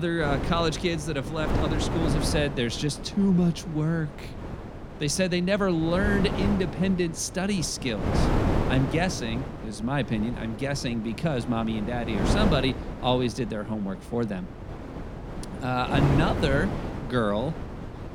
uh, college kids that have left other schools have said there's just too much work. They said they never learned independent study skills. I'm guessing, this is my opinion, I'm guessing because mommy and daddy or somebody always did their homework for them. Uh, another girl